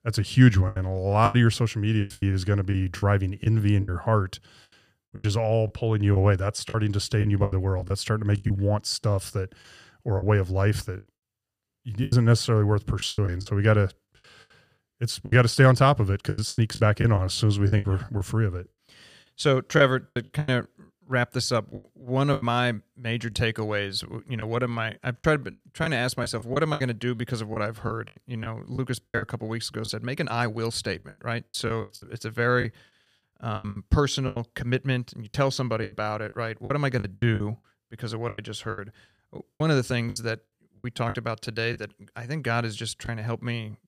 that's a huge one, and a lot of your social media feed is going to be driving envy in your heart, which is all pulling you away. That's starting to stain you by the world. That's starting to make you want stuff that or a way of life that isn't necessarily worth pursuing so we gotta it's we gotta stay on top of it because it sneaks back in on us as soon as we think we're, we're free of it so trevor to kind of wrap this up one of my major takeaways you know what am i i've tried but trying to ask myself what am i going to do because of what i've heard you know lucas baer a couple of weeks ago said make an i will statement right so it's a, it's a very um, personal commitment and you tell somebody about it right what am i going to do because of what i just heard one of the things that we talked about today that I think God is just trying to help me